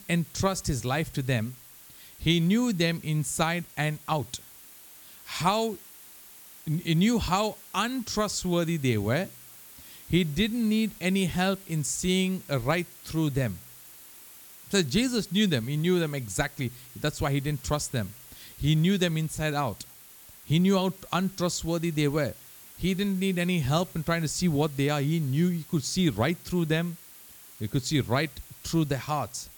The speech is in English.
entrust his life to them. He knew them inside and out. How he knew how untrustworthy they were. He didn't need any help in seeing right through them. So Jesus knew them. He knew them exactly. That's why he didn't trust them. He knew them inside out. He knew how untrustworthy they were he didn't need any help in trying to see what they are he knew he could see right through them he could see right through their hearts